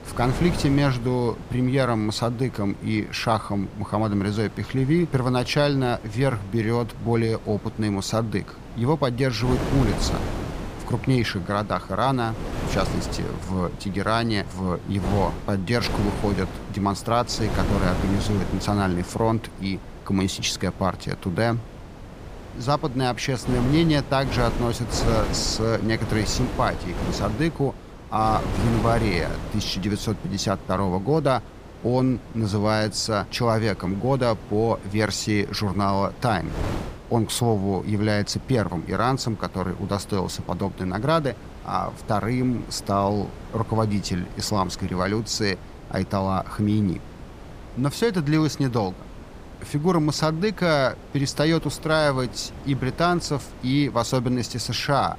В конфликте между премьером Масадыком и шахом Мухаммадом Резой Пехлеви первоначально верх берет более опытный Масадык. Его поддерживают улица в крупнейших городах Ирана, в частности, в Тегеране в его поддержку выходят демонстрации, которые организуют Национальный фронт и Коммунистическая партия ТУДЭ. Западное общественное мнение также относится с некоторой симпатией к Масадыку. А в январе 1952 года он называется человеком года по версии журнала Тайм. Он, к слову, является первым иранцем, который удостоился подобной награды, а вторым стал руководитель исламской революции Айтала Хмини. Но все это длилось недолго фигура Масадыка перестает устраивать и британцев, и в особенности США,